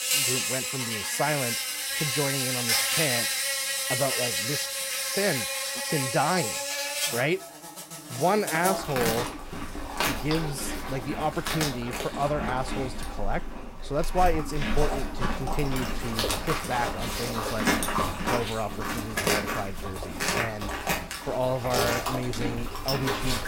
group went from being silent to joining in on this chant about like this fan fucking dying mm-hmm. right one asshole gives like the opportunity for other assholes to collect so that's why it's important to continue to push back on things like Provorov refusing to wear a pride jersey and for all of our amazing